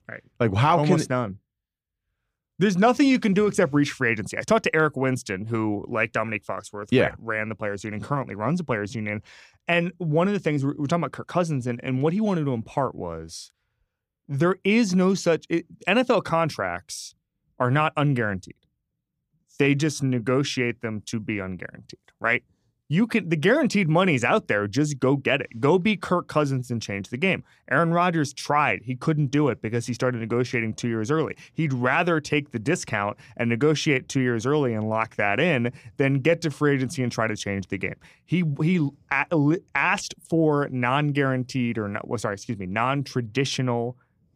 Right. Like, how Almost can it- done? There's nothing you can do except reach free agency. I talked to Eric Winston, who, like Dominic Foxworth, yeah. ran the players' union, currently runs the players union. And one of the things we we're, were talking about Kirk Cousins and and what he wanted to impart was there is no such it, NFL contracts are not unguaranteed. They just negotiate them to be unguaranteed, right? You can the guaranteed money's out there just go get it. Go be Kirk Cousins and change the game. Aaron Rodgers tried. He couldn't do it because he started negotiating 2 years early. He'd rather take the discount and negotiate 2 years early and lock that in than get to free agency and try to change the game. He he a- asked for non-guaranteed or no, what well, sorry, excuse me, non-traditional